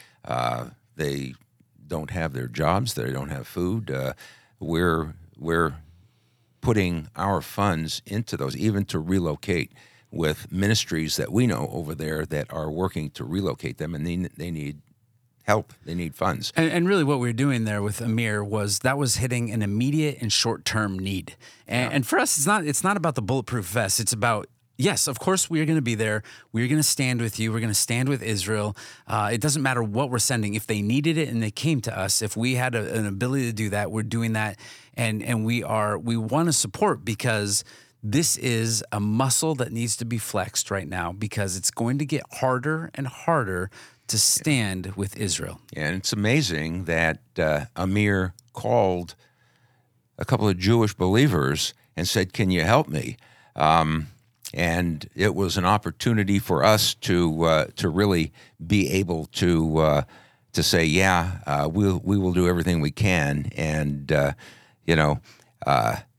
uh, they don't have their jobs, they don't have food. Uh, We're we're putting our funds into those even to relocate with ministries that we know over there that are working to relocate them and they, they need help they need funds and, and really what we we're doing there with Amir was that was hitting an immediate and short-term need and, yeah. and for us it's not it's not about the bulletproof vest it's about yes of course we are going to be there we're going to stand with you we're going to stand with israel uh, it doesn't matter what we're sending if they needed it and they came to us if we had a, an ability to do that we're doing that and and we are we want to support because this is a muscle that needs to be flexed right now because it's going to get harder and harder to stand with israel yeah, and it's amazing that uh, amir called a couple of jewish believers and said can you help me um, and it was an opportunity for us to uh, to really be able to uh, to say, yeah, uh, we we'll, we will do everything we can. And uh, you know, uh,